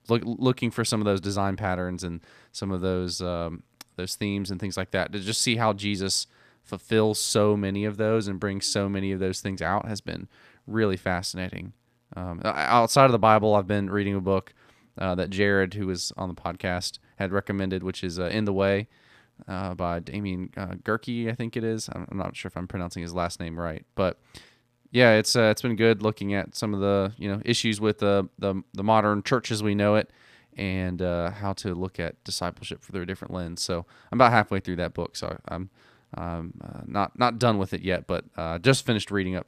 look, looking for some of those design patterns and some of those um, those themes and things like that to just see how Jesus fulfills so many of those and brings so many of those things out has been really fascinating. Um, outside of the Bible, I've been reading a book uh, that Jared, who was on the podcast, had recommended, which is uh, "In the Way" uh, by Damien uh, Gerke. I think it is. I'm not sure if I'm pronouncing his last name right, but yeah, it's uh, it's been good looking at some of the you know issues with the the, the modern church as we know it, and uh, how to look at discipleship through a different lens. So I'm about halfway through that book, so I'm. Um, uh, not not done with it yet, but uh, just finished reading up